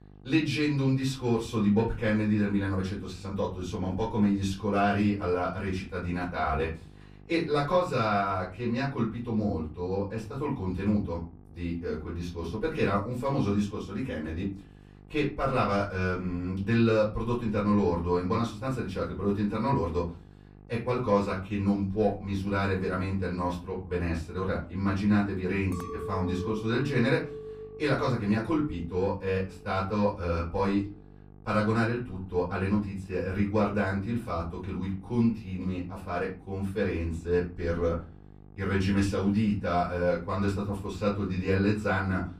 leggendo un discorso di Bob Kennedy del 1968, insomma un po' come gli scolari alla recita di Natale e la cosa che mi ha colpito molto è stato il contenuto di eh, quel discorso, perché era un famoso discorso di Kennedy che parlava ehm, del prodotto interno lordo e in buona sostanza diceva che il prodotto interno lordo è qualcosa che non può misurare veramente il nostro benessere. Ora immaginatevi Renzi che fa un discorso del genere e la cosa che mi ha colpito è stato eh, poi paragonare il tutto alle notizie riguardanti il fatto che lui continui a fare conferenze per il regime saudita. Eh, quando è stato affossato il DDL Zan,